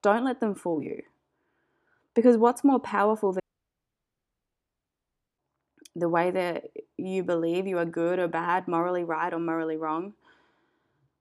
don't let them fool you. Because what's more powerful than the way that you believe you are good or bad, morally right or morally wrong?